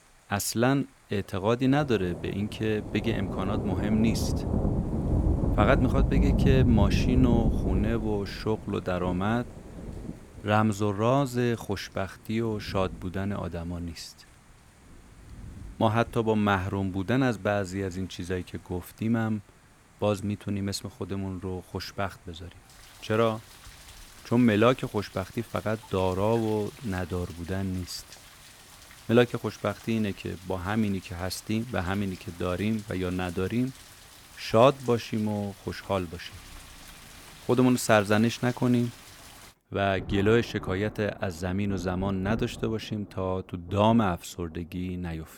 اصلا اعتقادی نداره به اینکه بگه امکانات مهم نیست فقط میخواد بگه که ماشین و خونه و شغل و درآمد رمز و راز خوشبختی و شاد بودن آدما نیست ما حتی با محروم بودن از بعضی از این چیزایی که گفتیمم باز میتونیم اسم خودمون رو خوشبخت بذاریم چرا چون ملاک خوشبختی فقط دارا و ندار بودن نیست ملاک خوشبختی اینه که با همینی که هستیم و همینی که داریم و یا نداریم شاد باشیم و خوشحال باشیم خودمون رو سرزنش نکنیم و گلو شکایت از زمین و زمان نداشته باشیم تا تو دام افسردگی